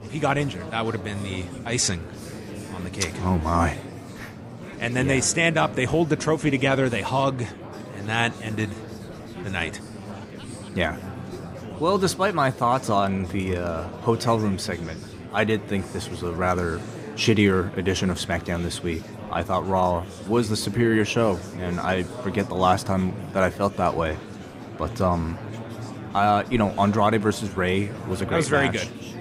If he got injured, that would have been the icing on the cake. Oh, my. And then yeah. they stand up, they hold the trophy together, they hug, and that ended the night. Yeah. Well, despite my thoughts on the uh, hotel room segment, I did think this was a rather shittier edition of SmackDown this week. I thought Raw was the superior show, and I forget the last time that I felt that way. But, um, uh, you know, Andrade versus Ray was a great match. was very match. good